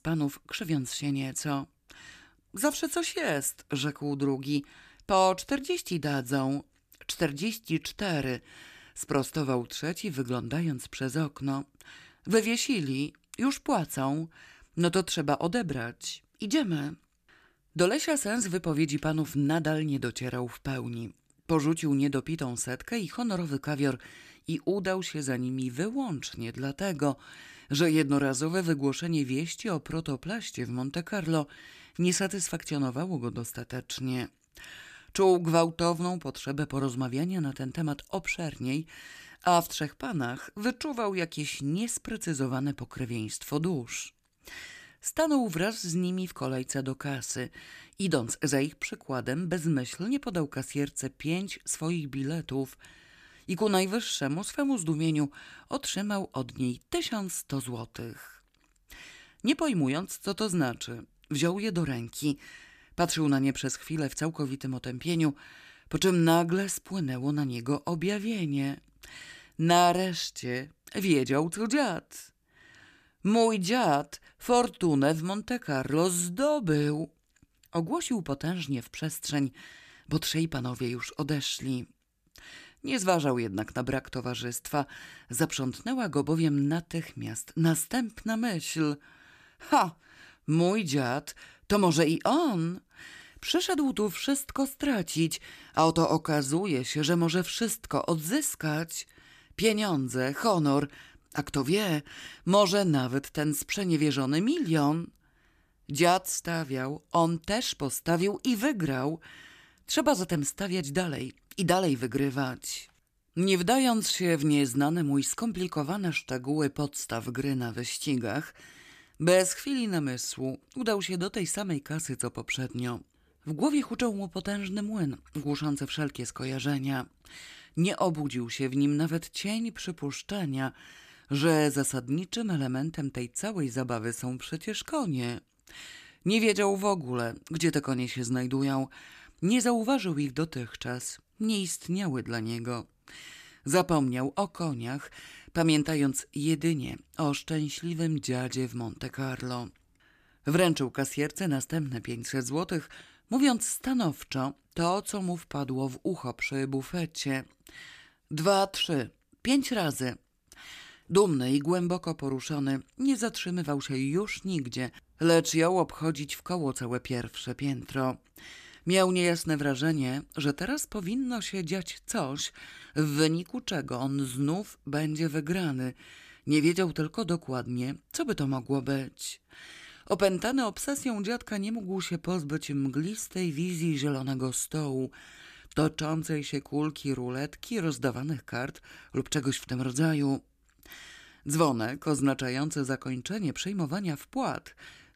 panów, krzywiąc się nieco. Zawsze coś jest, rzekł drugi. Po czterdzieści dadzą, czterdzieści cztery. Sprostował trzeci, wyglądając przez okno. Wywiesili, już płacą. No to trzeba odebrać. Idziemy. Do Lesia sens wypowiedzi panów nadal nie docierał w pełni. Porzucił niedopitą setkę i honorowy kawior i udał się za nimi wyłącznie, dlatego, że jednorazowe wygłoszenie wieści o protoplaście w Monte Carlo nie satysfakcjonowało go dostatecznie. Czuł gwałtowną potrzebę porozmawiania na ten temat obszerniej, a w trzech panach wyczuwał jakieś niesprecyzowane pokrewieństwo dusz. Stanął wraz z nimi w kolejce do kasy, idąc za ich przykładem, bezmyślnie podał kasierce pięć swoich biletów i ku najwyższemu swemu zdumieniu otrzymał od niej tysiąc sto złotych. Nie pojmując, co to znaczy, wziął je do ręki. Patrzył na nie przez chwilę w całkowitym otępieniu, po czym nagle spłynęło na niego objawienie. Nareszcie wiedział, co dziad. Mój dziad fortunę w Monte Carlo zdobył. Ogłosił potężnie w przestrzeń, bo trzej panowie już odeszli. Nie zważał jednak na brak towarzystwa. Zaprzątnęła go bowiem natychmiast następna myśl. Ha! Mój dziad, to może i on. Przyszedł tu wszystko stracić, a oto okazuje się, że może wszystko odzyskać. Pieniądze, honor, a kto wie, może nawet ten sprzeniewierzony milion. Dziad stawiał, on też postawił i wygrał. Trzeba zatem stawiać dalej i dalej wygrywać. Nie wdając się w nieznane mój skomplikowane szczegóły podstaw gry na wyścigach, bez chwili namysłu udał się do tej samej kasy co poprzednio. W głowie huczał mu potężny młyn, głuszący wszelkie skojarzenia. Nie obudził się w nim nawet cień przypuszczenia, że zasadniczym elementem tej całej zabawy są przecież konie. Nie wiedział w ogóle, gdzie te konie się znajdują, nie zauważył ich dotychczas, nie istniały dla niego. Zapomniał o koniach, pamiętając jedynie o szczęśliwym dziadzie w Monte Carlo. Wręczył kasierce następne pięćset złotych, mówiąc stanowczo to, co mu wpadło w ucho przy bufecie dwa, trzy, pięć razy. Dumny i głęboko poruszony, nie zatrzymywał się już nigdzie, lecz ją obchodzić w koło całe pierwsze piętro. Miał niejasne wrażenie, że teraz powinno się dziać coś, w wyniku czego on znów będzie wygrany. Nie wiedział tylko dokładnie, co by to mogło być. Opętany obsesją dziadka nie mógł się pozbyć mglistej wizji zielonego stołu, toczącej się kulki, ruletki, rozdawanych kart, lub czegoś w tym rodzaju. Dzwonek, oznaczający zakończenie przejmowania wpłat,